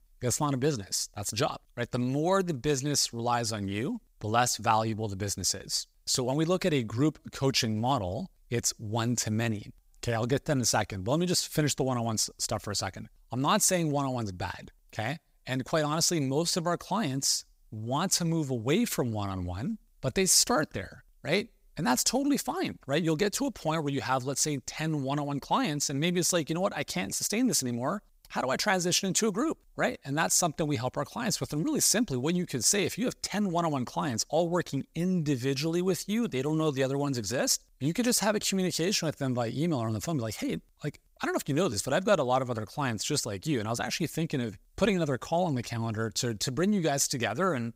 That's not a business, that's a job, right? The more the business relies on you, the less valuable the business is so when we look at a group coaching model it's one to many okay i'll get to that in a second but let me just finish the one on one stuff for a second i'm not saying one on ones bad okay and quite honestly most of our clients want to move away from one on one but they start there right and that's totally fine right you'll get to a point where you have let's say 10 one on one clients and maybe it's like you know what i can't sustain this anymore how do I transition into a group? Right. And that's something we help our clients with. And really simply, when you could say, if you have 10 one on one clients all working individually with you, they don't know the other ones exist, you could just have a communication with them by email or on the phone, like, hey, like, I don't know if you know this, but I've got a lot of other clients just like you. And I was actually thinking of putting another call on the calendar to to bring you guys together and